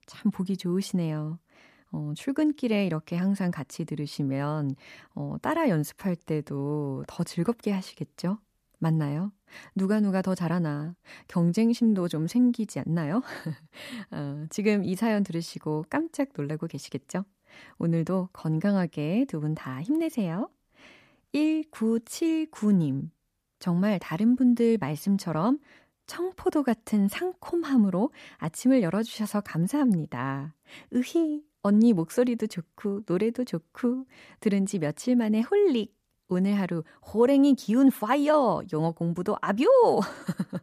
보기 좋으시네요. 어, 출근길에 이렇게 항상 같이 들으시면, 어, 따라 연습할 때도 더 즐겁게 하시겠죠? 맞나요? 누가 누가 더 잘하나 경쟁심도 좀 생기지 않나요? 어, 지금 이 사연 들으시고 깜짝 놀라고 계시겠죠? 오늘도 건강하게 두분다 힘내세요. 1979님. 정말 다른 분들 말씀처럼 청포도 같은 상콤함으로 아침을 열어주셔서 감사합니다. 으희! 언니 목소리도 좋고, 노래도 좋고, 들은 지 며칠 만에 홀릭! 오늘 하루, 호랭이 기운 파이어! 영어 공부도 압요!